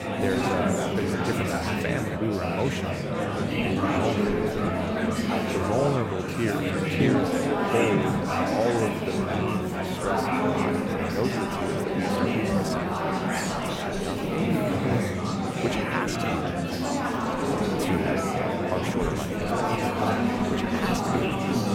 There's a, there was a difference in my family. We were emotional, but we weren't vulnerable. Mm. The vulnerable tears are the tears mm. that hold all of the pain and the stress in our bodies. And those are the tears that we start repressing as boys at such a young age, mm. which has to be linked to our shorter life expectancies which has to be linked